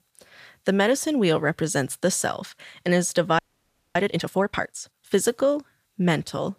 The medicine wheel represents the self and is divided into four parts physical, Mental,